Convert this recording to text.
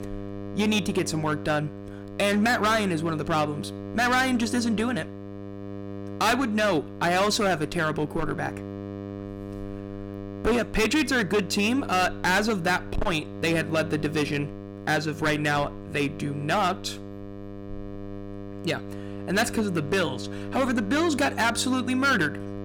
you need to get some work done. And Matt Ryan is one of the problems. Matt Ryan just isn't doing it. I would know, I also have a terrible quarterback. But yeah, Patriots are a good team. Uh as of that point, they had led the division. As of right now, they do not. Yeah. And that's because of the Bills. However, the Bills got absolutely murdered.